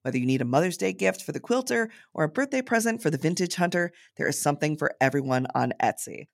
Whether you need a Mother's Day gift for the quilter or a birthday present for the vintage hunter, there is something for everyone on Etsy.